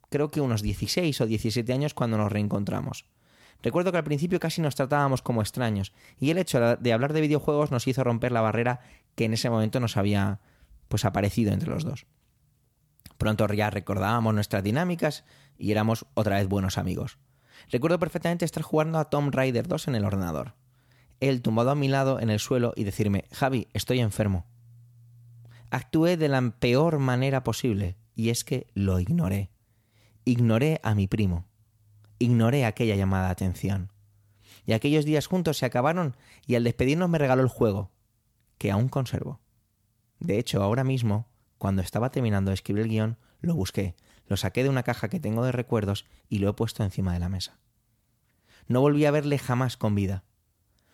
creo que unos 16 o 17 años cuando nos reencontramos. Recuerdo que al principio casi nos tratábamos como extraños, y el hecho de hablar de videojuegos nos hizo romper la barrera que en ese momento nos había pues aparecido entre los dos. Pronto ya recordábamos nuestras dinámicas y éramos otra vez buenos amigos. Recuerdo perfectamente estar jugando a Tom Raider 2 en el ordenador. Él tumbado a mi lado en el suelo y decirme, Javi, estoy enfermo. Actué de la peor manera posible, y es que lo ignoré. Ignoré a mi primo. Ignoré aquella llamada de atención. Y aquellos días juntos se acabaron y al despedirnos me regaló el juego, que aún conservo. De hecho, ahora mismo, cuando estaba terminando de escribir el guión, lo busqué, lo saqué de una caja que tengo de recuerdos y lo he puesto encima de la mesa. No volví a verle jamás con vida.